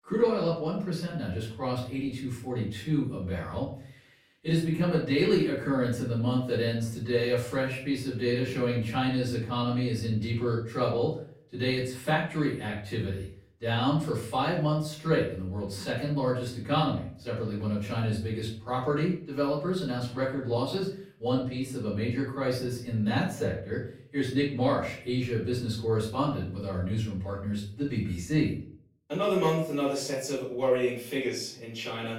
Crude oil up 1% now, just crossed 82.42 a barrel. It has become a daily occurrence in the month that ends today. A fresh piece of data showing China's economy is in deeper trouble. Today, it's factory activity down for five months straight in the world's second largest economy. Separately, one of China's biggest property developers announced record losses, one piece of a major crisis in that sector. Here's Nick Marsh, Asia business correspondent with our newsroom partners, the BBC. Another month, another set of worrying figures in China.